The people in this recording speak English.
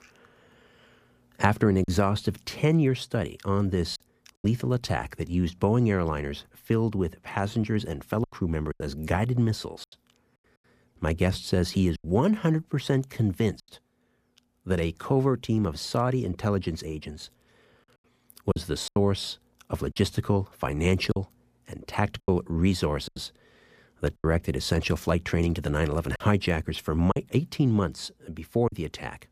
After an exhaustive 10 year study on this lethal attack that used Boeing airliners filled with passengers and fellow crew members as guided missiles, my guest says he is 100% convinced that a covert team of Saudi intelligence agents was the source of logistical, financial, and tactical resources that directed essential flight training to the 9 11 hijackers for 18 months before the attack.